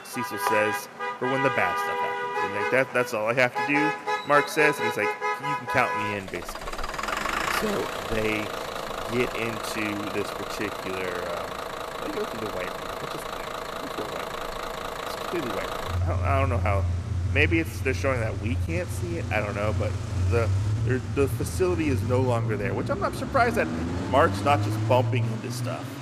Cecil says, for when the bad stuff happens. And he's like that, that's all I have to do mark says and he's like you can count me in basically so they get into this particular uh, they go through the white room which is weird they go through a white room it's a completely white room i don't, I don't know how maybe it's they're showing that we can't see it i don't know but the the facility is no longer there which i'm not surprised that mark's not just bumping into stuff